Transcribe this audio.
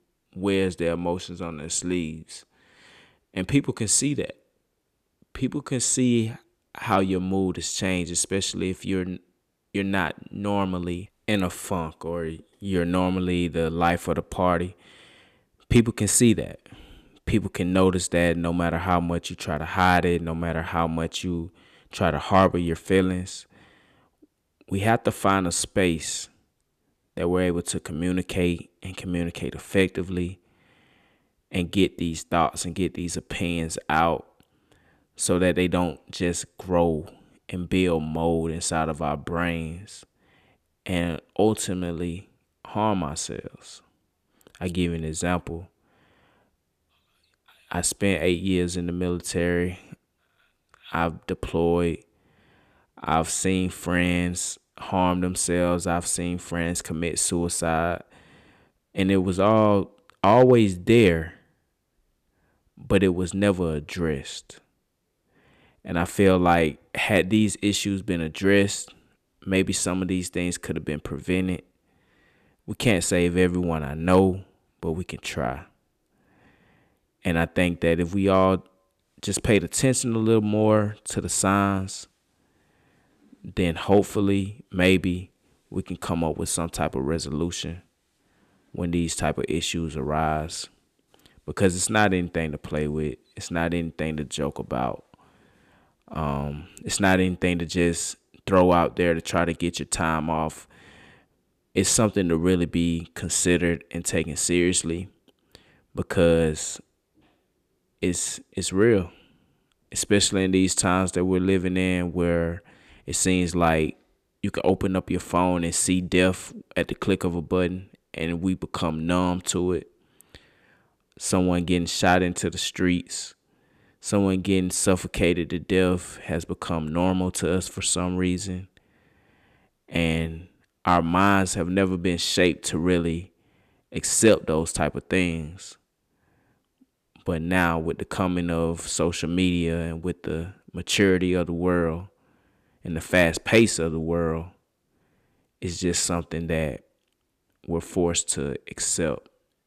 wears their emotions on their sleeves. And people can see that. People can see how your mood has changed, especially if you're, you're not normally in a funk or you're normally the life of the party. People can see that. People can notice that no matter how much you try to hide it, no matter how much you try to harbor your feelings. We have to find a space that we're able to communicate and communicate effectively. And get these thoughts and get these opinions out so that they don't just grow and build mold inside of our brains and ultimately harm ourselves. I give you an example. I spent eight years in the military. I've deployed, I've seen friends harm themselves, I've seen friends commit suicide, and it was all always there but it was never addressed. And I feel like had these issues been addressed, maybe some of these things could have been prevented. We can't save everyone, I know, but we can try. And I think that if we all just paid attention a little more to the signs, then hopefully maybe we can come up with some type of resolution when these type of issues arise. Because it's not anything to play with. It's not anything to joke about. Um, it's not anything to just throw out there to try to get your time off. It's something to really be considered and taken seriously, because it's it's real. Especially in these times that we're living in, where it seems like you can open up your phone and see death at the click of a button, and we become numb to it someone getting shot into the streets someone getting suffocated to death has become normal to us for some reason and our minds have never been shaped to really accept those type of things but now with the coming of social media and with the maturity of the world and the fast pace of the world it's just something that we're forced to accept